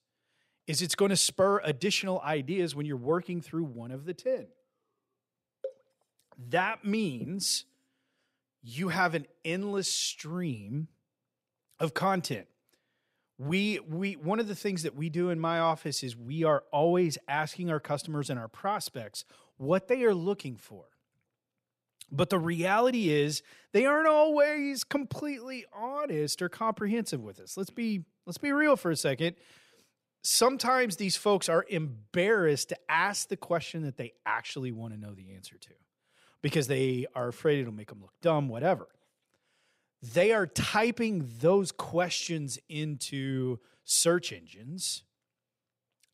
is it's going to spur additional ideas when you're working through one of the 10. That means you have an endless stream of content. We, we one of the things that we do in my office is we are always asking our customers and our prospects what they are looking for but the reality is they aren't always completely honest or comprehensive with us let's be let's be real for a second sometimes these folks are embarrassed to ask the question that they actually want to know the answer to because they are afraid it'll make them look dumb whatever they are typing those questions into search engines.